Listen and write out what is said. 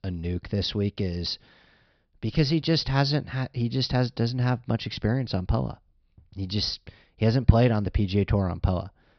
a nuke this week is because he just hasn't ha- he just has doesn't have much experience on Poa. He just he hasn't played on the PGA Tour on Poa.